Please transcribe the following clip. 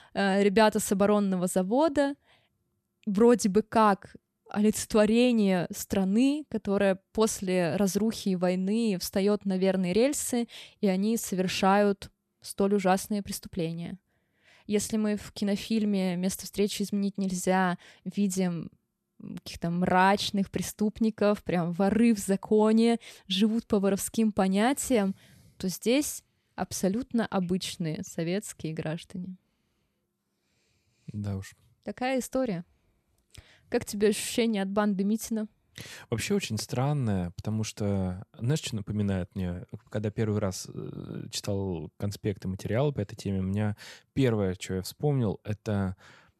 ребята с оборонного завода, вроде бы как олицетворение страны, которая после разрухи и войны встает на верные рельсы, и они совершают столь ужасные преступления. Если мы в кинофильме место встречи изменить нельзя, видим каких-то мрачных преступников, прям воры в законе, живут по воровским понятиям, то здесь абсолютно обычные советские граждане. Да уж. Такая история. Как тебе ощущение от банды Митина? Вообще очень странное, потому что, знаешь, что напоминает мне? Когда первый раз читал конспекты, материалы по этой теме, у меня первое, что я вспомнил, это